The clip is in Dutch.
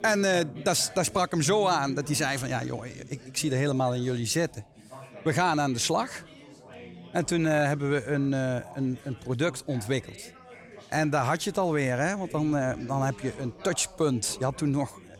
En uh, daar sprak hem zo aan dat hij zei van ja, joh, ik, ik zie er helemaal in jullie zitten. We gaan aan de slag en toen uh, hebben we een, uh, een, een product ontwikkeld. En daar had je het alweer, hè? want dan, uh, dan heb je een touchpunt. Je had toen nog